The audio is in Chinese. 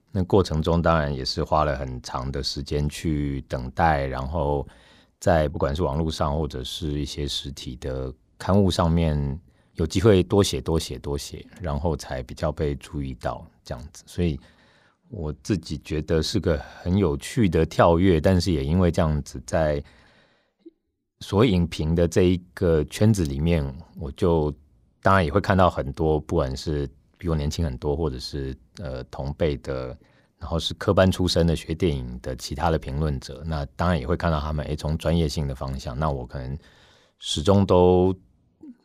那过程中当然也是花了很长的时间去等待，然后在不管是网络上或者是一些实体的刊物上面有机会多写多写多写，然后才比较被注意到这样子。所以我自己觉得是个很有趣的跳跃，但是也因为这样子在。所以影评的这一个圈子里面，我就当然也会看到很多，不管是比我年轻很多，或者是呃同辈的，然后是科班出身的、学电影的其他的评论者，那当然也会看到他们。哎、欸，从专业性的方向，那我可能始终都